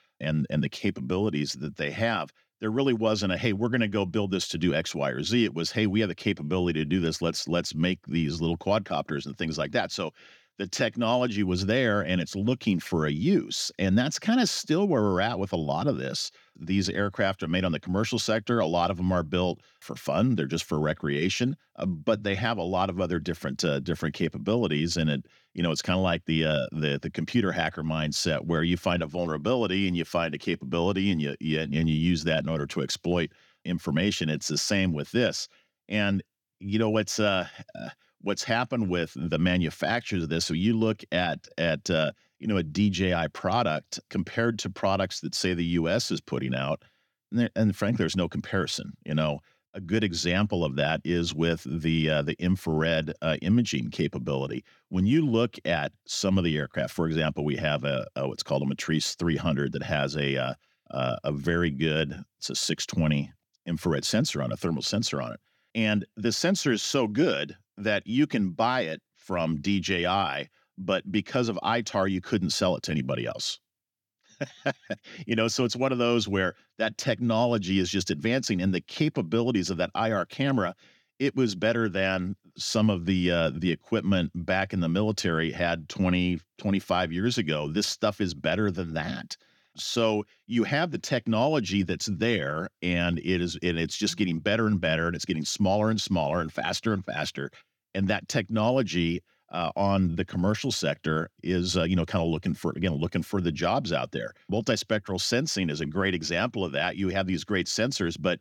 and, and the capabilities that they have, there really wasn't a hey we're going to go build this to do x y or z it was hey we have the capability to do this let's let's make these little quadcopters and things like that so the technology was there, and it's looking for a use, and that's kind of still where we're at with a lot of this. These aircraft are made on the commercial sector. A lot of them are built for fun; they're just for recreation. Uh, but they have a lot of other different uh, different capabilities. And it, you know, it's kind of like the uh, the the computer hacker mindset, where you find a vulnerability and you find a capability, and you, you and you use that in order to exploit information. It's the same with this, and you know, it's. Uh, uh, What's happened with the manufacturers of this? So you look at at uh, you know a DJI product compared to products that say the US is putting out, and, and frankly, there's no comparison. You know, a good example of that is with the uh, the infrared uh, imaging capability. When you look at some of the aircraft, for example, we have a, a what's called a Matrice 300 that has a, a a very good it's a 620 infrared sensor on a thermal sensor on it, and the sensor is so good that you can buy it from DJI but because of iTar you couldn't sell it to anybody else. you know, so it's one of those where that technology is just advancing and the capabilities of that IR camera it was better than some of the uh, the equipment back in the military had 20 25 years ago. This stuff is better than that. So you have the technology that's there and it is and it's just getting better and better and it's getting smaller and smaller and faster and faster. And that technology uh, on the commercial sector is, uh, you know, kind of looking for again, looking for the jobs out there. Multispectral sensing is a great example of that. You have these great sensors, but